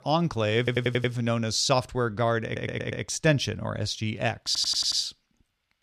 enclave known as Software Guard Extension, or SGX.